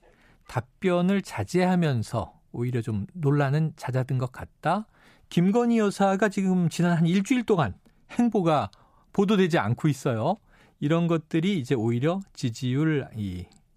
답변을 자제하면서 오히려 좀 논란은 잦아든 것 같다. 김건희 여사가 지금 지난 한 일주일 동안 행보가 보도되지 않고 있어요. 이런 것들이 이제 오히려 지지율